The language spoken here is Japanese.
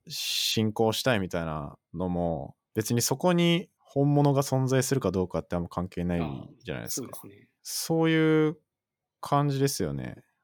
信仰したいみたいなのも、別にそこに本物が存在するかどうかってあんま関係ないじゃないですか。ああそ,うすね、そういう感じですよね。